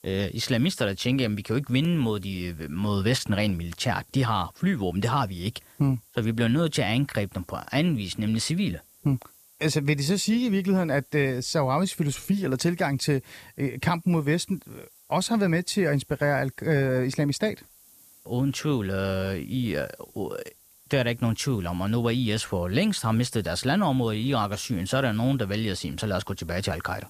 islamister, der tænker, at vi kan jo ikke vinde mod, de, mod Vesten rent militært. De har flyvåben, det har vi ikke. Hmm. Så vi bliver nødt til at angribe dem på anden vis, nemlig civile. Hmm. Altså, vil det så sige i virkeligheden, at Zawahiri's øh, filosofi eller tilgang til øh, kampen mod Vesten også har været med til at inspirere øh, islamisk stat? Uden tvivl, øh, i øh, der er der ikke nogen tvivl om, og nu hvor IS for længst har mistet deres landområde i Irak og Syrien, så er der nogen, der vælger at sige, så lad os gå tilbage til Al-Qaida.